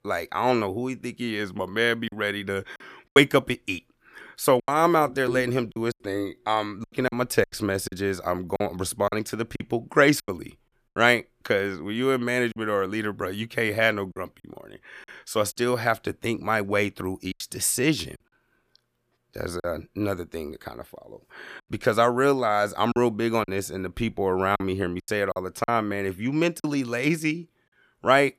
like i don't know who he think he is but man be ready to wake up and eat so while i'm out there letting him do his thing i'm looking at my text messages i'm going responding to the people gracefully Right, cause when you are in management or a leader, bro, you can't have no grumpy morning. So I still have to think my way through each decision. That's a, another thing to kind of follow, because I realize I'm real big on this, and the people around me hear me say it all the time, man. If you mentally lazy, right,